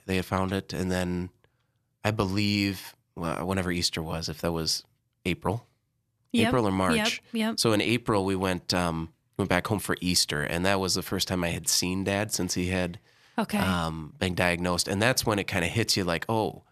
They had found it. And then I believe well, whenever Easter was, if that was April. April yep, or March. Yep, yep. So in April we went um went back home for Easter and that was the first time I had seen dad since he had okay. um been diagnosed and that's when it kind of hits you like oh